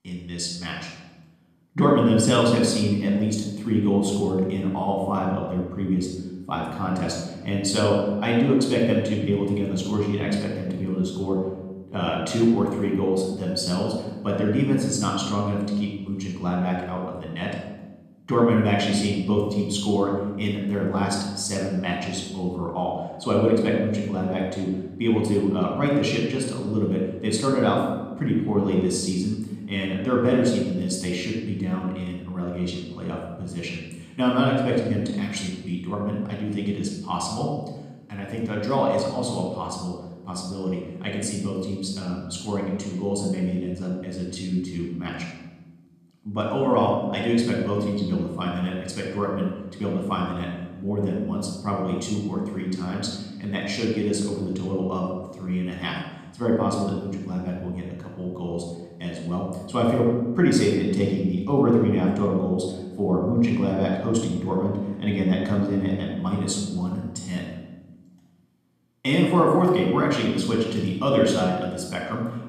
in this match. Dortmund themselves have seen at least three goals scored in all five of their previous five contests. And so I do expect them to be able to get on the scores sheet. I expect them to be able to score uh, two or three goals themselves. But their defense is not strong enough to keep Munchen Gladback out of the net. Dortmund have actually seen both teams score in their last seven matches overall. So I would expect Munch and Gladback to be able to uh, right the ship just a little bit. They've started off pretty poorly this season, and they're a better team than this. They shouldn't be down in a relegation playoff position. Now, I'm not expecting them to actually beat Dortmund. I do think it is possible, and I think the draw is also a possible possibility. I can see both teams um, scoring two goals, and maybe it ends up as a 2 2 match. But overall, I do expect both teams to be able to find the net. I expect Dortmund to be able to find the net more than once, probably two or three times, and that should get us over the total of three and a half. It's very possible that Munchen Gladback will get a couple goals as well. So I feel pretty safe in taking the over three and a half total goals for Munchen Gladbach hosting Dortmund. And again, that comes in at minus one ten and for our fourth game we're actually going to switch to the other side of the spectrum